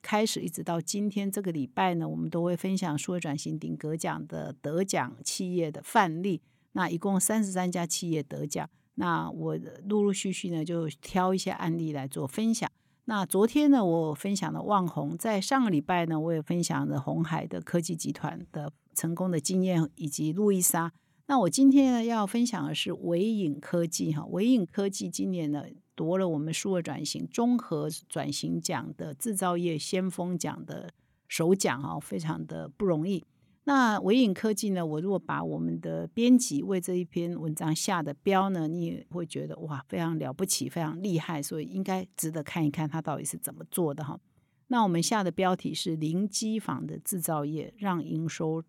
开始，一直到今天这个礼拜呢，我们都会分享“数位转型顶格奖”的得奖企业的范例。那一共三十三家企业得奖，那我陆陆续续呢，就挑一些案例来做分享。那昨天呢，我分享了旺宏，在上个礼拜呢，我也分享了红海的科技集团的成功的经验，以及路易莎。那我今天呢，要分享的是维影科技哈，维影科技今年呢。夺了我们数位转型综合转型奖的制造业先锋奖的首奖非常的不容易。那维影科技呢？我如果把我们的编辑为这一篇文章下的标呢，你也会觉得哇，非常了不起，非常厉害，所以应该值得看一看它到底是怎么做的哈。那我们下的标题是“零机房的制造业让营收